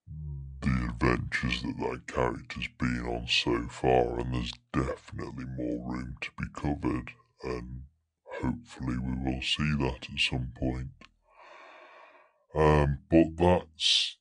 the adventures that that character's been on so far and there's definitely more room to be covered and hopefully we will see that at some point um but that's